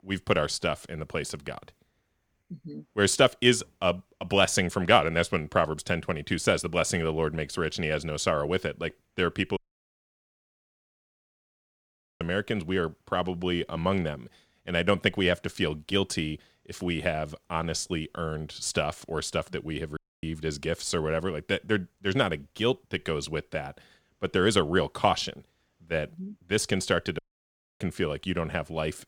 we've put our stuff in the place of god Mm-hmm. where stuff is a, a blessing from God. And that's when Proverbs 10, 22 says the blessing of the Lord makes rich and he has no sorrow with it. Like there are people Americans, we are probably among them. And I don't think we have to feel guilty if we have honestly earned stuff or stuff that we have received as gifts or whatever, like that, there there's not a guilt that goes with that, but there is a real caution that mm-hmm. this can start to define can feel like you don't have life